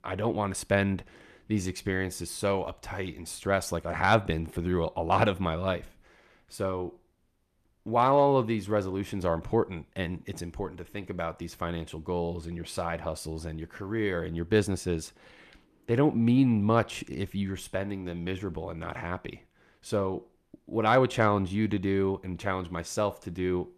i don't want to spend these experiences so uptight and stressed like i have been for through a, a lot of my life so while all of these resolutions are important and it's important to think about these financial goals and your side hustles and your career and your businesses, they don't mean much if you're spending them miserable and not happy. So, what I would challenge you to do and challenge myself to do